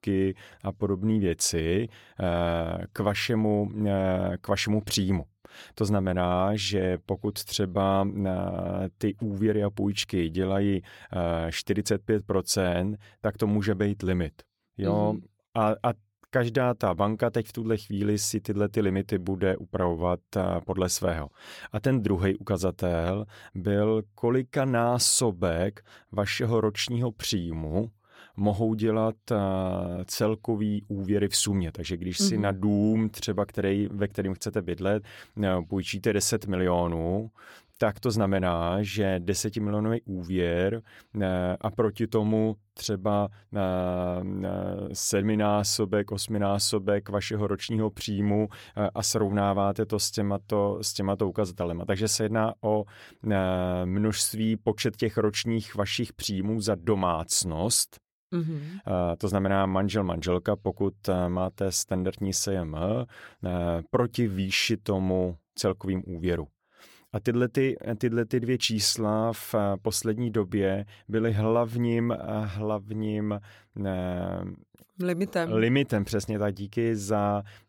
a podobné věci, k vašemu, k vašemu, příjmu. To znamená, že pokud třeba ty úvěry a půjčky dělají 45%, tak to může být limit. Jo? a, a každá ta banka teď v tuhle chvíli si tyhle ty limity bude upravovat podle svého. A ten druhý ukazatel byl, kolika násobek vašeho ročního příjmu mohou dělat celkový úvěry v sumě. Takže když mm-hmm. si na dům, třeba který, ve kterém chcete bydlet, půjčíte 10 milionů, tak to znamená, že desetimilionový úvěr, a proti tomu třeba sedminásobek, osminásobek vašeho ročního příjmu a srovnáváte to s, těma to s těma to ukazatelema. Takže se jedná o množství počet těch ročních vašich příjmů za domácnost, mm-hmm. to znamená manžel manželka, pokud máte standardní CM proti výši tomu celkovým úvěru. A tyhle, ty, tyhle ty dvě čísla v poslední době byly hlavním, hlavním limitem. Limitem, přesně tak díky za,